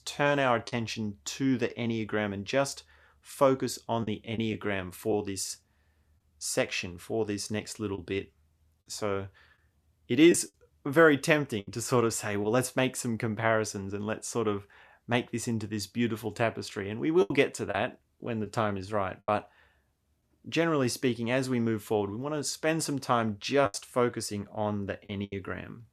turn our attention to the enneagram and just Focus on the Enneagram for this section for this next little bit. So it is very tempting to sort of say, Well, let's make some comparisons and let's sort of make this into this beautiful tapestry. And we will get to that when the time is right. But generally speaking, as we move forward, we want to spend some time just focusing on the Enneagram.